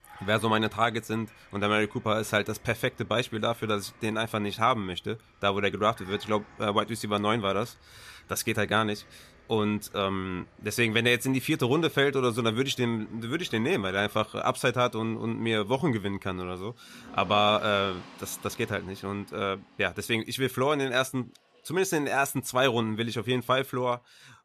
Wer so meine Targets sind. Und der Mary Cooper ist halt das perfekte Beispiel dafür, dass ich den einfach nicht haben möchte, da wo der gedraftet wird. Ich glaube, White Receiver war neun war das. Das geht halt gar nicht. Und ähm, deswegen, wenn er jetzt in die vierte Runde fällt oder so, dann würde ich den würde ich den nehmen, weil er einfach Upside hat und, und mir Wochen gewinnen kann oder so. Aber äh, das, das geht halt nicht. Und äh, ja, deswegen, ich will Floor in den ersten, zumindest in den ersten zwei Runden will ich auf jeden Fall Floor.